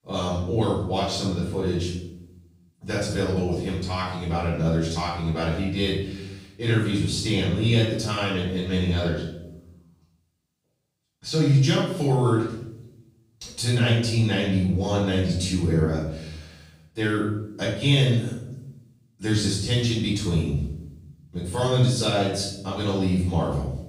um, or watch some of the footage that's available with him talking about it and others talking about it. He did interviews with Stan Lee at the time and, and many others. So you jump forward to 1991-92 era there again there's this tension between mcfarlane decides i'm going to leave marvel